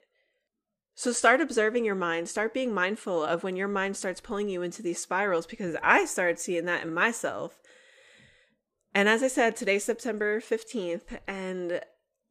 so start observing your mind start being mindful of when your mind starts pulling you into these spirals because i started seeing that in myself and as i said today's september 15th and